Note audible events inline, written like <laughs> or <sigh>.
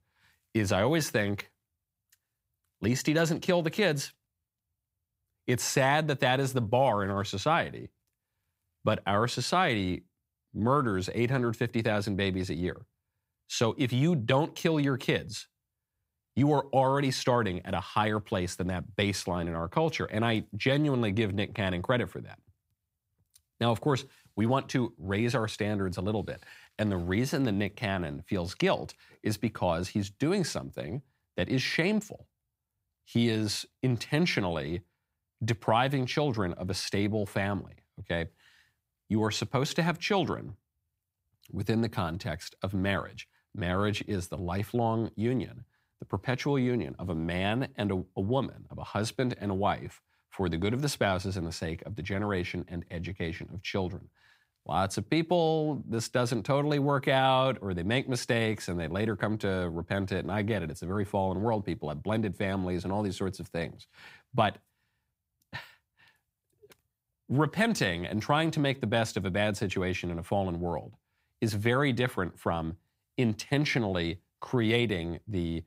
is I always think, at least he doesn't kill the kids. It's sad that that is the bar in our society, but our society murders 850,000 babies a year. So if you don't kill your kids, you are already starting at a higher place than that baseline in our culture. And I genuinely give Nick Cannon credit for that. Now of course we want to raise our standards a little bit and the reason that Nick Cannon feels guilt is because he's doing something that is shameful. He is intentionally depriving children of a stable family, okay? You are supposed to have children within the context of marriage. Marriage is the lifelong union, the perpetual union of a man and a, a woman, of a husband and a wife. For the good of the spouses and the sake of the generation and education of children. Lots of people, this doesn't totally work out or they make mistakes and they later come to repent it. And I get it, it's a very fallen world. People have blended families and all these sorts of things. But <laughs> repenting and trying to make the best of a bad situation in a fallen world is very different from intentionally creating the